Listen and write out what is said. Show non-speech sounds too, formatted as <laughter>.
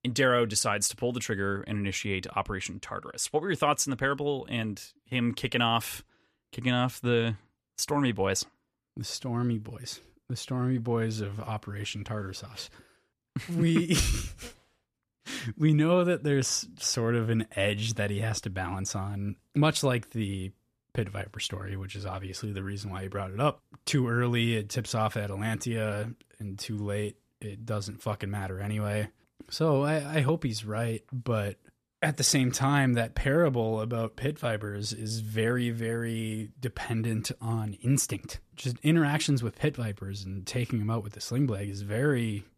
and Darrow decides to pull the trigger and initiate Operation Tartarus. What were your thoughts on the parable and him kicking off, kicking off the stormy boys, the stormy boys. The Stormy Boys of Operation Tartar Sauce. We <laughs> <laughs> we know that there's sort of an edge that he has to balance on, much like the Pit Viper story, which is obviously the reason why he brought it up too early. It tips off Atlantia, and too late, it doesn't fucking matter anyway. So I, I hope he's right, but. At the same time, that parable about pit vipers is very, very dependent on instinct. Just interactions with pit vipers and taking them out with the sling blade is very